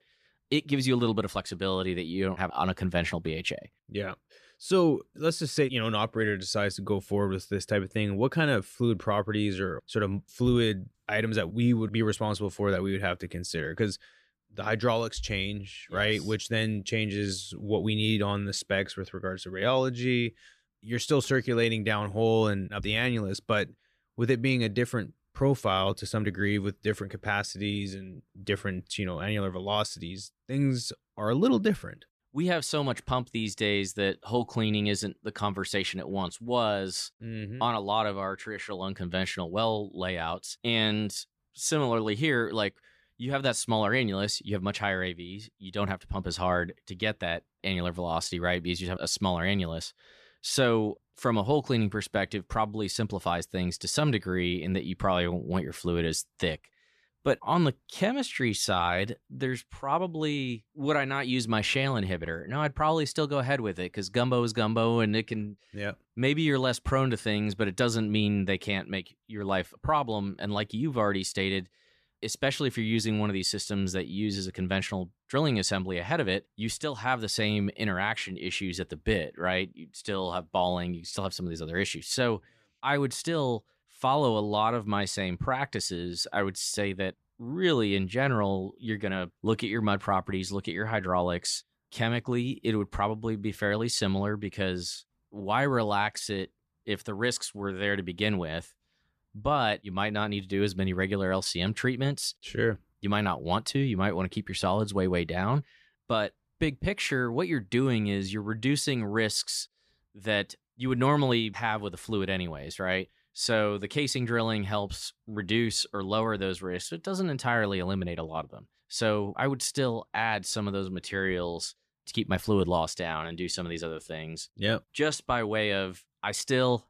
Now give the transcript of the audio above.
it gives you a little bit of flexibility that you don't have on a conventional BHA. Yeah. So let's just say, you know, an operator decides to go forward with this type of thing. What kind of fluid properties or sort of fluid items that we would be responsible for that we would have to consider? Because the hydraulics change, yes. right? Which then changes what we need on the specs with regards to rheology you're still circulating downhole and of the annulus but with it being a different profile to some degree with different capacities and different you know annular velocities things are a little different we have so much pump these days that hole cleaning isn't the conversation it once was mm-hmm. on a lot of our traditional unconventional well layouts and similarly here like you have that smaller annulus you have much higher avs you don't have to pump as hard to get that annular velocity right because you have a smaller annulus so, from a whole cleaning perspective, probably simplifies things to some degree in that you probably won't want your fluid as thick. But on the chemistry side, there's probably, would I not use my shale inhibitor? No, I'd probably still go ahead with it because gumbo is gumbo and it can, yeah maybe you're less prone to things, but it doesn't mean they can't make your life a problem. And like you've already stated, especially if you're using one of these systems that uses a conventional drilling assembly ahead of it you still have the same interaction issues at the bit right you still have balling you still have some of these other issues so i would still follow a lot of my same practices i would say that really in general you're going to look at your mud properties look at your hydraulics chemically it would probably be fairly similar because why relax it if the risks were there to begin with But you might not need to do as many regular LCM treatments. Sure. You might not want to. You might want to keep your solids way, way down. But, big picture, what you're doing is you're reducing risks that you would normally have with a fluid, anyways, right? So, the casing drilling helps reduce or lower those risks. It doesn't entirely eliminate a lot of them. So, I would still add some of those materials to keep my fluid loss down and do some of these other things. Yeah. Just by way of, I still